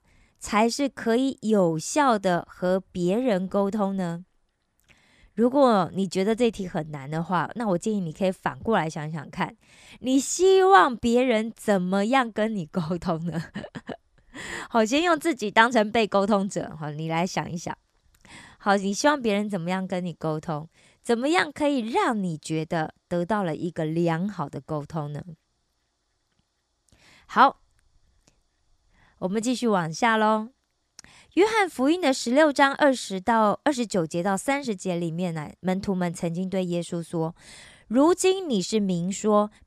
才是可以有效的和别人沟通呢？如果你觉得这题很难的话，那我建议你可以反过来想想看，你希望别人怎么样跟你沟通呢？好，先用自己当成被沟通者好，你来想一想。好，你希望别人怎么样跟你沟通？怎么样可以让你觉得得到了一个良好的沟通呢？好。我们继续往下喽。约翰福音的十六章二十到二十九节到三十节里面呢，门徒们曾经对耶稣说：“如今你是明说